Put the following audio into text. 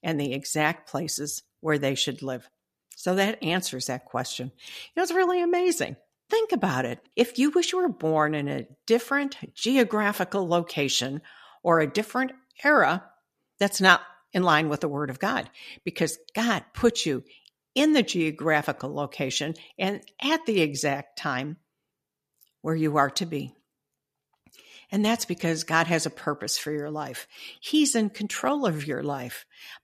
and the exact places where they should live. so that answers that question. you know, it's really amazing. think about it. if you wish you were born in a different geographical location or a different era that's not in line with the word of god, because god put you in the geographical location and at the exact time where you are to be and that's because god has a purpose for your life he's in control of your life